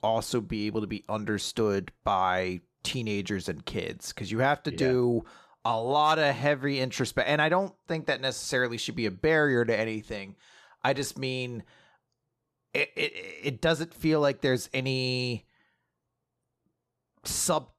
also be able to be understood by teenagers and kids because you have to yeah. do a lot of heavy introspection. And I don't think that necessarily should be a barrier to anything. I just mean it it, it doesn't feel like there's any sub